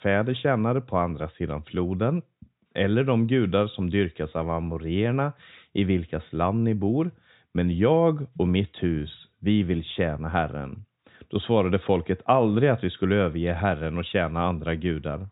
fäder tjänade på andra sidan floden, eller de gudar som dyrkas av amorerna i vilkas land ni bor. Men jag och mitt hus, vi vill tjäna Herren. Då svarade folket aldrig att vi skulle överge Herren och tjäna andra gudar.